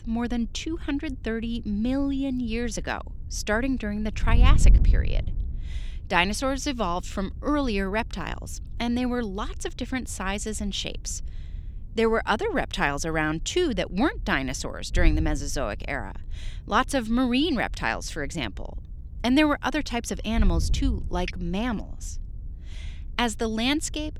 more than 230 million years ago, starting during the Triassic period. Dinosaurs evolved from earlier reptiles, and they were lots of different sizes and shapes. There were other reptiles around, too, that weren't dinosaurs during the Mesozoic era lots of marine reptiles, for example. And there were other types of animals, too, like mammals. As the landscape